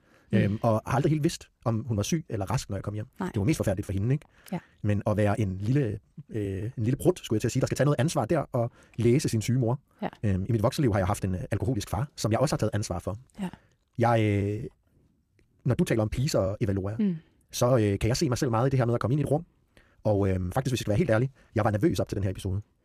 mm. øh, og har aldrig helt vidst, om hun var syg eller rask, når jeg kom hjem. Nej. Det var mest forfærdeligt for hende, ikke? Ja. Men at være en lille øh, en lille brut, skulle jeg til at sige, der skal tage noget ansvar der og læse sin syge mor. Ja. Øhm, I mit voksenliv har jeg haft en øh, alkoholisk far, som jeg også har taget ansvar for. Ja. Jeg øh, når du taler om pligter og mm. Så øh, kan jeg se mig selv meget i det her med at komme ind i et rum. Og øh, faktisk hvis jeg skal være helt ærlig, jeg var nervøs op til den her episode,